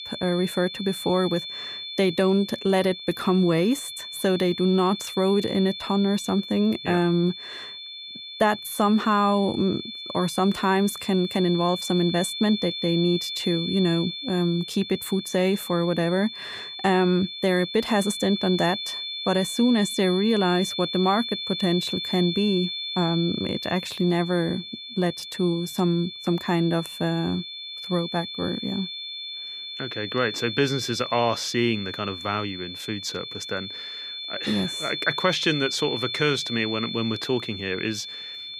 uh, referred to before with they don't let it become waste so they do not throw it in a ton or something yeah. um, that somehow or sometimes can, can involve some investment that they need to, you know, um, keep it food safe or whatever. Um, they're a bit hesitant on that, but as soon as they realize what the market potential can be, um, it actually never led to some some kind of uh, throwback or yeah. Okay, great. So businesses are seeing the kind of value in food surplus then. Yes. A question that sort of occurs to me when, when we're talking here is: